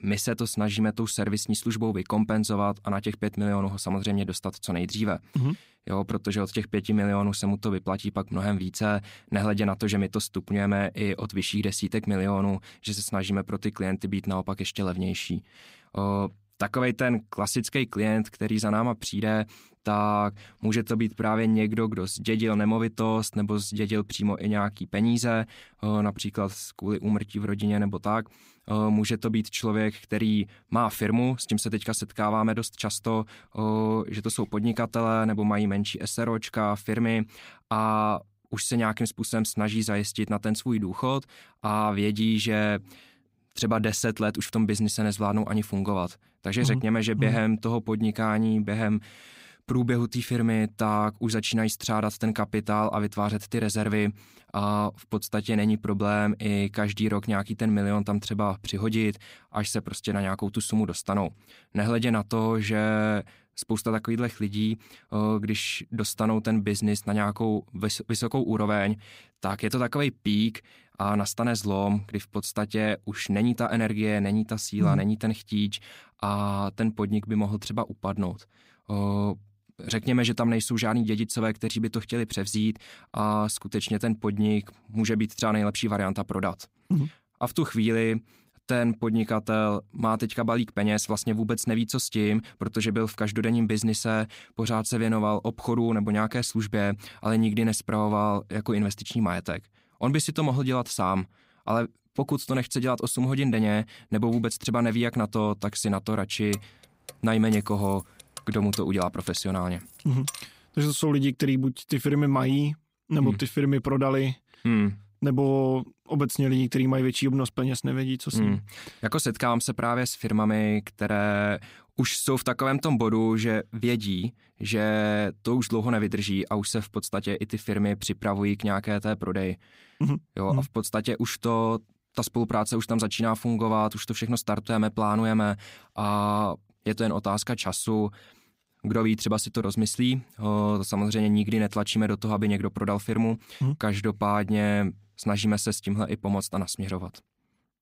my se to snažíme tou servisní službou vykompenzovat a na těch 5 milionů ho samozřejmě dostat co nejdříve. Uh-huh. Jo, protože od těch pěti milionů se mu to vyplatí pak mnohem více, nehledě na to, že my to stupňujeme i od vyšších desítek milionů, že se snažíme pro ty klienty být naopak ještě levnější. Uh, takový ten klasický klient, který za náma přijde, tak může to být právě někdo, kdo zdědil nemovitost nebo zdědil přímo i nějaký peníze, například kvůli úmrtí v rodině nebo tak. Může to být člověk, který má firmu, s tím se teďka setkáváme dost často, že to jsou podnikatele nebo mají menší SROčka, firmy a už se nějakým způsobem snaží zajistit na ten svůj důchod a vědí, že Třeba 10 let už v tom biznise nezvládnou ani fungovat. Takže hmm. řekněme, že během hmm. toho podnikání, během Průběhu té firmy tak už začínají střádat ten kapitál a vytvářet ty rezervy a v podstatě není problém i každý rok nějaký ten milion tam třeba přihodit, až se prostě na nějakou tu sumu dostanou. Nehledě na to, že spousta takových lidí, když dostanou ten biznis na nějakou vysokou úroveň, tak je to takový pík a nastane zlom, kdy v podstatě už není ta energie, není ta síla, mm. není ten chtíč a ten podnik by mohl třeba upadnout. Řekněme, že tam nejsou žádní dědicové, kteří by to chtěli převzít, a skutečně ten podnik může být třeba nejlepší varianta prodat. Uh-huh. A v tu chvíli ten podnikatel má teďka balík peněz, vlastně vůbec neví, co s tím, protože byl v každodenním biznise, pořád se věnoval obchodu nebo nějaké službě, ale nikdy nespravoval jako investiční majetek. On by si to mohl dělat sám, ale pokud to nechce dělat 8 hodin denně, nebo vůbec třeba neví, jak na to, tak si na to radši najme někoho kdo mu to udělá profesionálně. Mm-hmm. Takže to jsou lidi, kteří buď ty firmy mají, nebo mm. ty firmy prodali, mm. nebo obecně lidi, kteří mají větší obnos, peněz, nevědí, co s ním. Mm. Jako setkávám se právě s firmami, které už jsou v takovém tom bodu, že vědí, že to už dlouho nevydrží a už se v podstatě i ty firmy připravují k nějaké té prodeji. Mm-hmm. Jo, a v podstatě už to, ta spolupráce už tam začíná fungovat, už to všechno startujeme, plánujeme a je to jen otázka času. Kdo ví třeba si to rozmyslí. Samozřejmě nikdy netlačíme do toho, aby někdo prodal firmu. Každopádně snažíme se s tímhle i pomoct a nasměrovat.